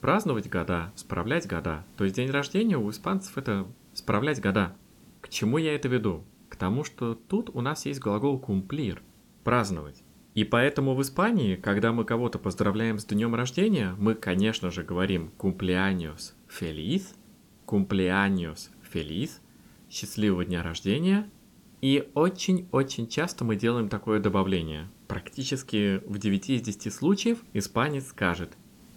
Праздновать года, справлять года. То есть день рождения у испанцев это справлять года. К чему я это веду? К тому, что тут у нас есть глагол кумплир, праздновать. И поэтому в Испании, когда мы кого-то поздравляем с днем рождения, мы, конечно же, говорим cumpleaños feliz, cumpleaños feliz, счастливого дня рождения. И очень-очень часто мы делаем такое добавление. Практически в 9 из 10 случаев испанец скажет